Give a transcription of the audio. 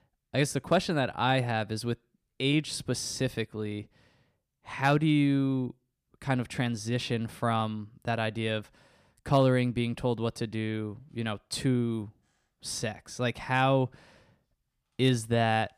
I guess the question that I have is with age specifically, how do you Kind of transition from that idea of coloring being told what to do, you know, to sex. Like, how is that?